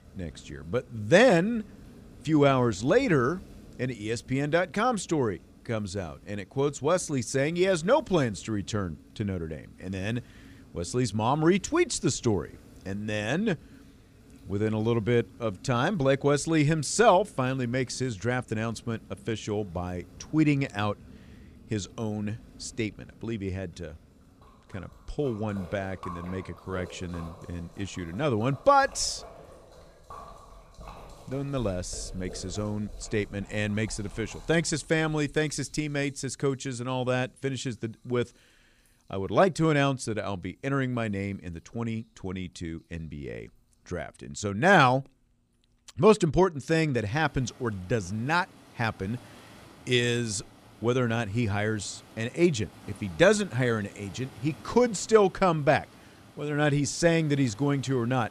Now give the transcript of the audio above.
next year. But then, a few hours later, an ESPN.com story comes out. And it quotes Wesley saying he has no plans to return to Notre Dame. And then Wesley's mom retweets the story. And then within a little bit of time, Blake Wesley himself finally makes his draft announcement official by tweeting out his own statement. I believe he had to kind of pull one back and then make a correction and and issued another one. But Nonetheless makes his own statement and makes it official. Thanks his family, thanks his teammates, his coaches and all that. Finishes the with I would like to announce that I'll be entering my name in the 2022 NBA draft. And so now most important thing that happens or does not happen is whether or not he hires an agent. If he doesn't hire an agent, he could still come back whether or not he's saying that he's going to or